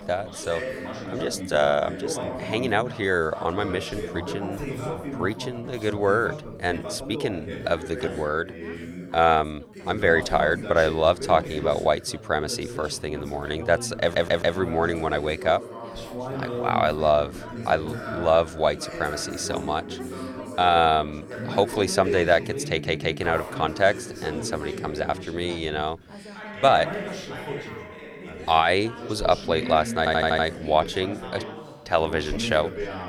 that. So I'm just uh, I'm just hanging out here on my mission preaching preaching the good word. And speaking of the good word, um I'm very tired, but I love talking about white supremacy first thing in the morning. That's every morning when I wake up. I'm like, wow, I love, I love white supremacy so much. Um, hopefully, someday that gets taken out of context and somebody comes after me, you know. But I was up late last night watching a television show.